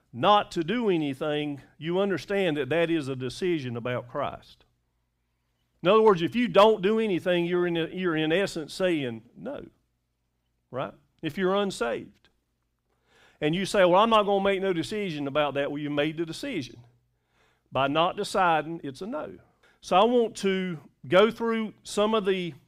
not to do anything, you understand that that is a decision about Christ. In other words, if you don't do anything, you're in, a, you're in essence saying no, right? If you're unsaved. And you say, Well, I'm not going to make no decision about that. Well, you made the decision. By not deciding, it's a no. So I want to go through some of the